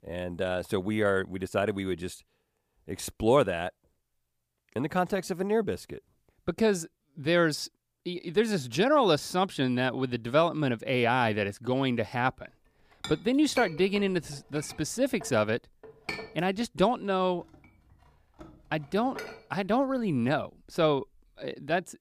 And uh, so we are. We decided we would just explore that in the context of a near biscuit because there's. There's this general assumption that with the development of AI that it's going to happen. But then you start digging into the specifics of it and I just don't know, I don't, I don't really know. So that's,